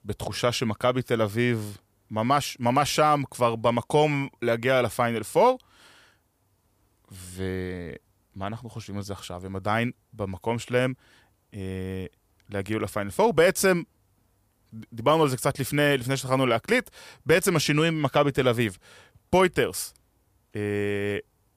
בתחושה שמכבי תל אביב ממש ממש שם, כבר במקום להגיע לפיינל 4, ומה אנחנו חושבים על זה עכשיו? הם עדיין במקום שלהם להגיעו לפיינל פור. בעצם... דיברנו על זה קצת לפני, לפני שהתחלנו להקליט, בעצם השינויים במכבי תל אביב, פויטרס, אה, אה,